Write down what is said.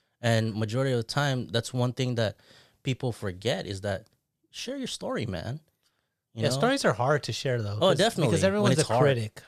And majority of the time, that's one thing that people forget is that share your story, man. You yeah, know? stories are hard to share though. Oh, definitely, because everyone's a hard. critic.